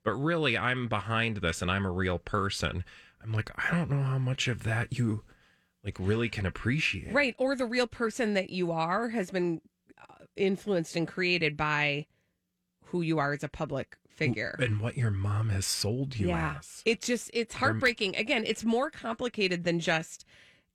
But really, I'm behind this, and I'm a real person. I'm like, I don't know how much of that you like really can appreciate, right? Or the real person that you are has been uh, influenced and created by. Who you are as a public figure. And what your mom has sold you. Yeah. As. It's just, it's heartbreaking. Again, it's more complicated than just,